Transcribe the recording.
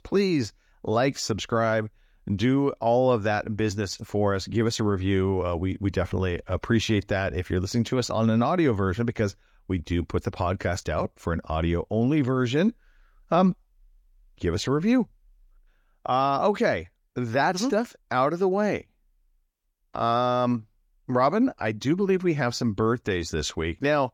please like subscribe do all of that business for us give us a review uh, we, we definitely appreciate that if you're listening to us on an audio version because we do put the podcast out for an audio only version um give us a review uh okay that mm-hmm. stuff out of the way um Robin, I do believe we have some birthdays this week. Now,